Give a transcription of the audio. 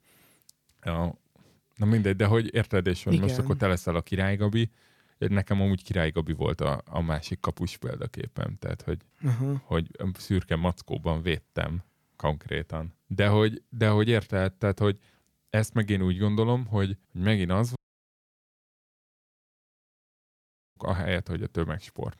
Na mindegy, de hogy értedés van, most akkor te leszel a királygabi, Nekem amúgy Király Gabi volt a, a másik kapus példaképem, tehát hogy, uh-huh. hogy szürke macskóban védtem konkrétan. De hogy, de hogy érted, tehát hogy ezt meg én úgy gondolom, hogy megint az van, beruházások a helyet, hogy a tömegsport